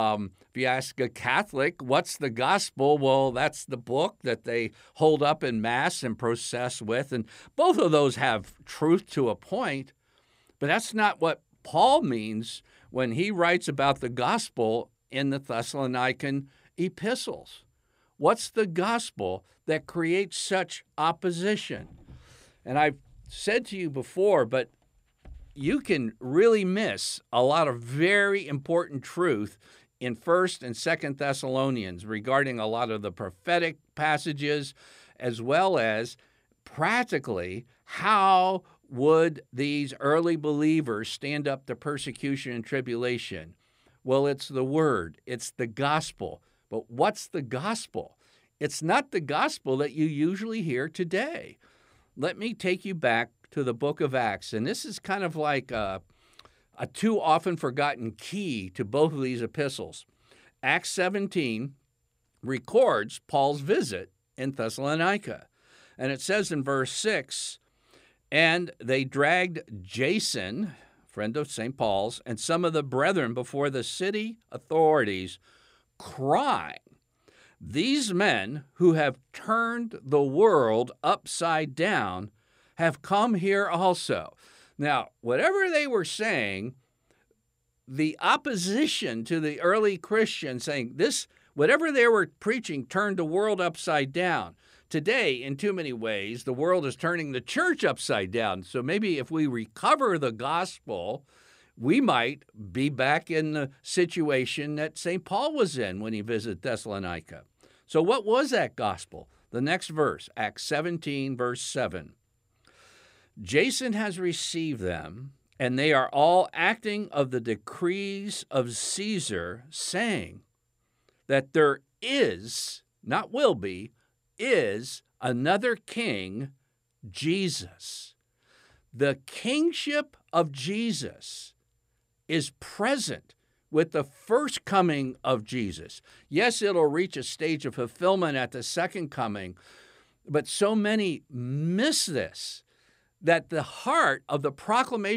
you ask a catholic what's the gospel well that's the book that they hold up in mass and process with and both of those have truth to a point but that's not what paul means when he writes about the gospel in the thessalonican epistles what's the gospel that creates such opposition and i've said to you before but you can really miss a lot of very important truth in 1st and 2nd Thessalonians regarding a lot of the prophetic passages as well as practically how would these early believers stand up to persecution and tribulation well it's the word it's the gospel but what's the gospel it's not the gospel that you usually hear today let me take you back to the book of Acts. And this is kind of like a, a too often forgotten key to both of these epistles. Acts 17 records Paul's visit in Thessalonica. And it says in verse 6 And they dragged Jason, friend of St. Paul's, and some of the brethren before the city authorities, crying, These men who have turned the world upside down. Have come here also. Now, whatever they were saying, the opposition to the early Christians saying this, whatever they were preaching turned the world upside down. Today, in too many ways, the world is turning the church upside down. So maybe if we recover the gospel, we might be back in the situation that St. Paul was in when he visited Thessalonica. So, what was that gospel? The next verse, Acts 17, verse 7. Jason has received them and they are all acting of the decrees of Caesar saying that there is not will be is another king Jesus the kingship of Jesus is present with the first coming of Jesus yes it'll reach a stage of fulfillment at the second coming but so many miss this that the heart of the